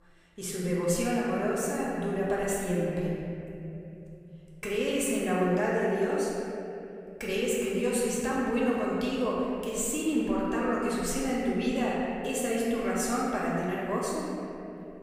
y su devoción amorosa dura para siempre. ¿Crees en la bondad de Dios? ¿Crees que Dios es tan bueno contigo que sin importar lo que suceda en tu vida, esa es tu razón para tener gozo?